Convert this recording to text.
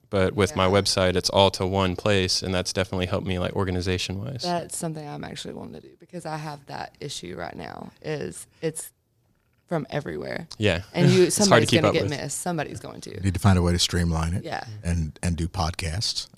But with yeah. my website, it's all to one place, and that's definitely helped me like organization wise. That's something I'm actually wanting to do because I have that issue right now. Is it's from everywhere, yeah, and you somebody's going to gonna get with. missed. Somebody's going to You need to find a way to streamline it, yeah, and and do podcasts